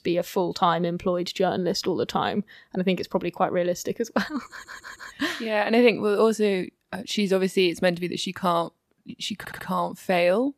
be a full time employed journalist all the time. And I think it's probably quite realistic as well. yeah, and I think well also she's obviously it's meant to be that she can't she can't fail